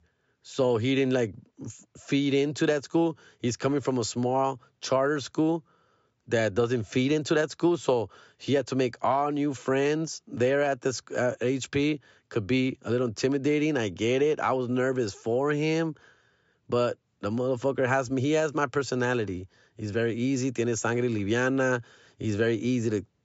so he didn't like f- feed into that school. He's coming from a small charter school. That doesn't feed into that school, so he had to make all new friends there at this uh, HP. Could be a little intimidating. I get it. I was nervous for him, but the motherfucker has me. He has my personality. He's very easy. Tiene sangre liviana. He's very easy to